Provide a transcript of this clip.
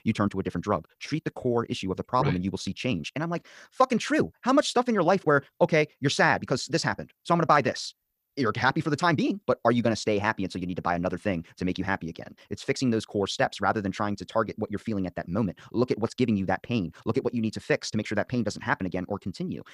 you turn to a different drug Treat the core issue of the problem, right. and you will see change. And I'm like, fucking true. How much stuff in your life where, okay, you're sad because this happened. So I'm going to buy this you're happy for the time being but are you going to stay happy until you need to buy another thing to make you happy again it's fixing those core steps rather than trying to target what you're feeling at that moment look at what's giving you that pain look at what you need to fix to make sure that pain doesn't happen again or continue